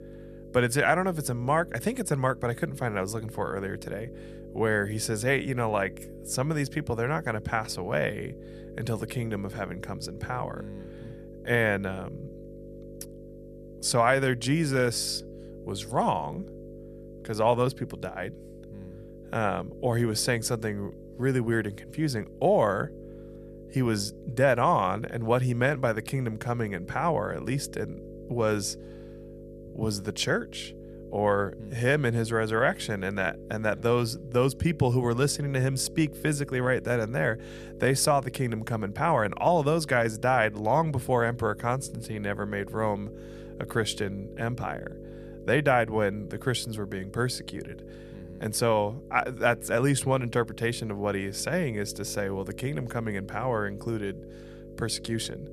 but it's, I don't know if it's in mark. I think it's in mark, but I couldn't find it. I was looking for it earlier today where he says, Hey, you know, like some of these people, they're not going to pass away until the kingdom of heaven comes in power. Mm-hmm. And, um, so either Jesus was wrong because all those people died, mm. um, or he was saying something really weird and confusing, or he was dead on, and what he meant by the kingdom coming in power, at least, and was was the church or mm. him and his resurrection, and that and that yeah. those those people who were listening to him speak physically right then and there, they saw the kingdom come in power, and all of those guys died long before Emperor Constantine ever made Rome. A Christian empire, they died when the Christians were being persecuted, mm-hmm. and so I, that's at least one interpretation of what he is saying is to say, well, the kingdom coming in power included persecution